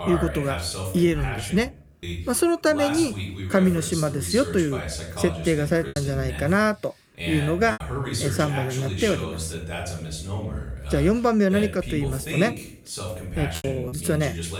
いうことが言えるんですね。まあ、そのために神の島ですよ、という設定がされたんじゃないかなというのがえ3番目になっております。じゃあ4番目は何かと言いますとね。えっ、ー、と実はね